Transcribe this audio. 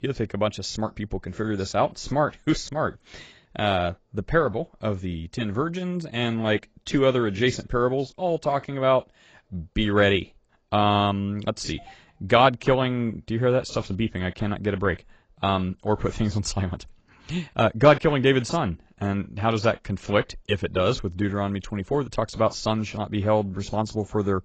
You think a bunch of smart people can figure this out? Smart. Who's smart? Uh, the parable of the 10 virgins and like two other adjacent parables, all talking about be ready. Um, Let's see. God killing. Do you hear that? Stuff's beeping. I cannot get a break um, or put things on silent. Uh, God killing David's son, and how does that conflict if it does with Deuteronomy 24 that talks about sons shall not be held responsible for their